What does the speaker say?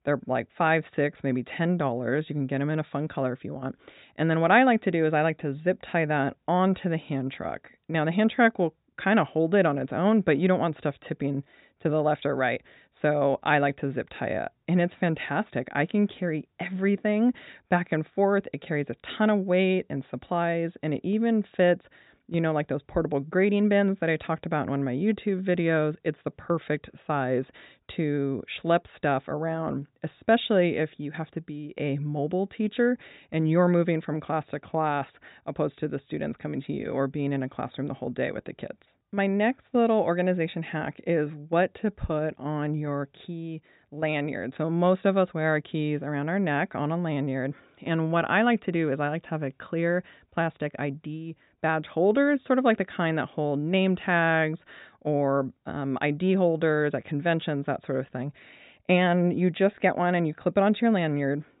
They're like five, six, maybe ten dollars. You can get them in a fun color if you want. And then what I like to do is I like to zip tie that onto the hand truck. Now, the hand truck will kind of hold it on its own, but you don't want stuff tipping to the left or right. So I like to zip tie it, and it's fantastic. I can carry everything back and forth. It carries a ton of weight and supplies, and it even fits. You know, like those portable grading bins that I talked about in one of my YouTube videos. It's the perfect size to schlep stuff around, especially if you have to be a mobile teacher and you're moving from class to class, opposed to the students coming to you or being in a classroom the whole day with the kids. My next little organization hack is what to put on your key lanyard. So, most of us wear our keys around our neck on a lanyard. And what I like to do is, I like to have a clear plastic ID badge holder, sort of like the kind that hold name tags or um, ID holders at conventions, that sort of thing. And you just get one and you clip it onto your lanyard